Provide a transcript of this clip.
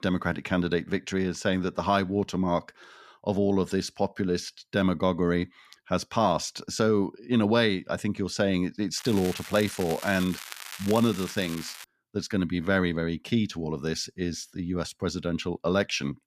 Democratic candidate victory is saying that the high watermark of all of this populist demagoguery has passed. So, in a way, I think you're saying it's still all to play for. And one of the things that's going to be very very key to all of this is the us presidential election